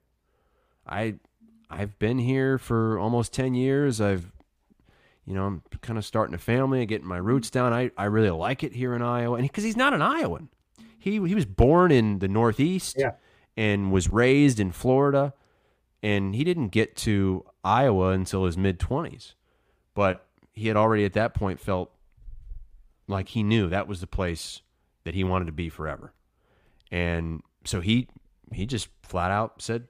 i i've been here for almost 10 years i've you know, I'm kind of starting a family, getting my roots down. I, I really like it here in Iowa. And because he, he's not an Iowan, he he was born in the Northeast yeah. and was raised in Florida. And he didn't get to Iowa until his mid 20s. But he had already at that point felt like he knew that was the place that he wanted to be forever. And so he he just flat out said,